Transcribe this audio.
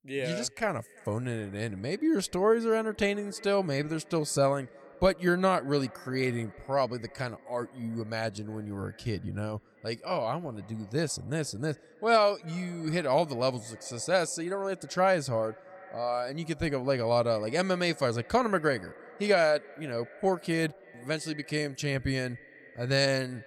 Yeah, you're just kind of phoning it in. Maybe your stories are entertaining still. Maybe they're still selling, but you're not really creating probably the kind of art you imagined when you were a kid. You know, like oh, I want to do this and this and this. Well, you hit all the levels of success, so you don't really have to try as hard. Uh, and you can think of like a lot of like MMA fighters, like Conor McGregor. He got you know poor kid, eventually became champion, and then.